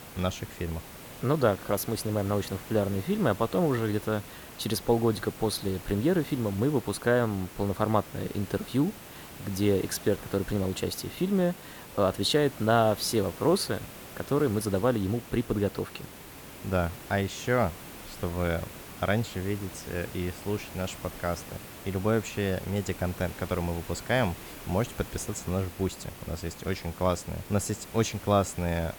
наших фильмах. Ну да, как раз мы снимаем научно-популярные фильмы, а потом уже где-то через полгодика после премьеры фильма мы выпускаем полноформатное интервью, где эксперт, который принимал участие в фильме, отвечает на все вопросы, которые мы задавали ему при подготовке. Да, а еще, чтобы раньше видеть и слушать наши подкасты и любой вообще медиа-контент, который мы выпускаем, можете подписаться на наш Бусти. У нас есть очень классные, у нас есть очень классные